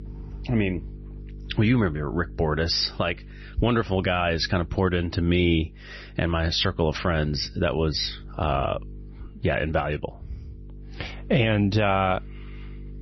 I mean, well, you remember Rick Bordas, like wonderful guys kind of poured into me and my circle of friends that was, uh, yeah, invaluable, and